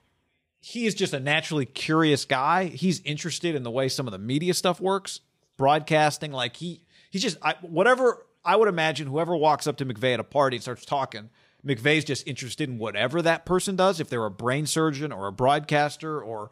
he is just a naturally curious guy he's interested in the way some of the media stuff works broadcasting like he he's just I, whatever i would imagine whoever walks up to McVeigh at a party and starts talking McVeigh's just interested in whatever that person does if they're a brain surgeon or a broadcaster or